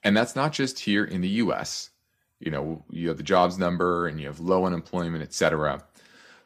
And that's not just here in the US. You know, you have the jobs number and you have low unemployment, etc.